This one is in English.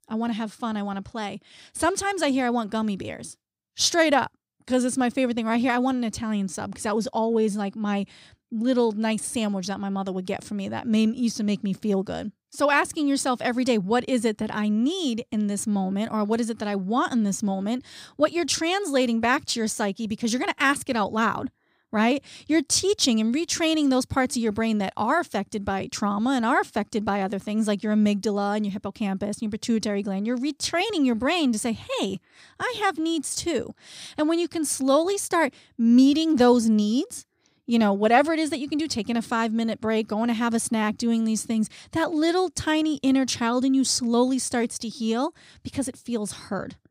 i want to have fun i want to play sometimes i hear i want gummy bears straight up because it's my favorite thing right here i want an italian sub because that was always like my little nice sandwich that my mother would get for me that made, used to make me feel good so, asking yourself every day, what is it that I need in this moment, or what is it that I want in this moment? What you're translating back to your psyche because you're going to ask it out loud, right? You're teaching and retraining those parts of your brain that are affected by trauma and are affected by other things like your amygdala and your hippocampus and your pituitary gland. You're retraining your brain to say, hey, I have needs too. And when you can slowly start meeting those needs, you know whatever it is that you can do taking a 5 minute break going to have a snack doing these things that little tiny inner child in you slowly starts to heal because it feels heard